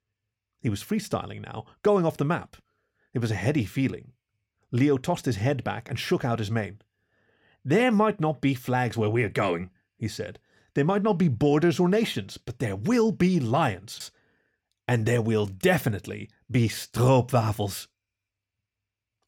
He was freestyling now, going off the map. It was a heady feeling. Leo tossed his head back and shook out his mane. There might not be flags where we're going, he said. There might not be borders or nations, but there will be lions. And there will definitely be stroopwafels.